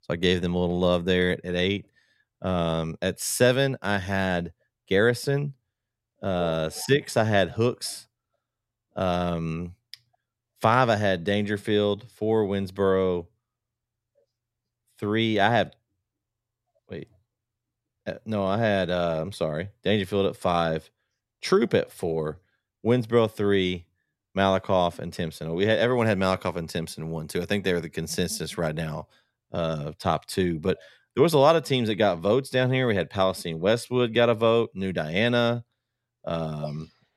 so i gave them a little love there at eight um at seven i had Garrison, uh, six, I had Hooks, um, five, I had Dangerfield, four, Winsboro, three, I had, wait, uh, no, I had, uh, I'm sorry, Dangerfield at five, Troop at four, Winsboro three, Malakoff and Timpson, we had, everyone had Malakoff and Timpson one, two, I think they're the consensus right now, uh, top two, but there was a lot of teams that got votes down here. We had Palestine Westwood got a vote, New Diana. Um,